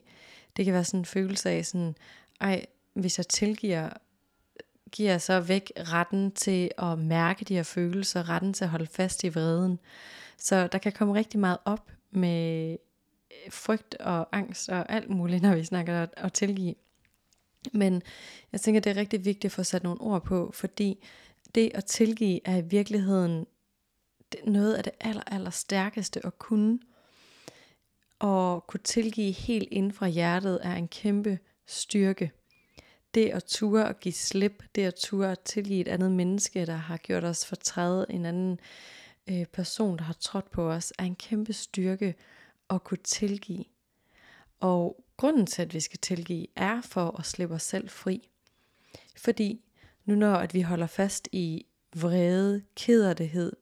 Det kan være sådan en følelse af, sådan, ej, hvis jeg tilgiver, giver jeg så væk retten til at mærke de her følelser, retten til at holde fast i vreden. Så der kan komme rigtig meget op med frygt og angst og alt muligt, når vi snakker om at tilgive. Men jeg tænker, det er rigtig vigtigt at få sat nogle ord på, fordi det at tilgive er i virkeligheden noget af det aller, aller stærkeste at kunne. Og kunne tilgive helt ind fra hjertet er en kæmpe styrke. Det at ture at give slip, det at ture at tilgive et andet menneske, der har gjort os fortræde en anden person, der har trådt på os, er en kæmpe styrke at kunne tilgive. Og Grunden til, at vi skal tilgive, er for at slippe os selv fri. Fordi nu når at vi holder fast i vrede, kederlighed,